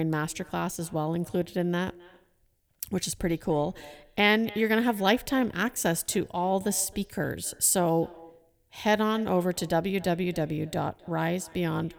Masterclass as well included in that, which is pretty cool. And you're gonna have lifetime access to all the speakers. So head on over to